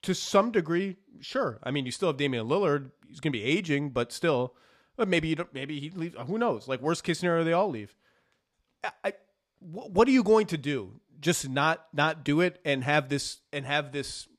to some degree, sure. I mean, you still have Damian Lillard. He's going to be aging, but still, but maybe you do Maybe he leaves. Who knows? Like worst case scenario, they all leave. I. I what are you going to do? Just not not do it and have this and have this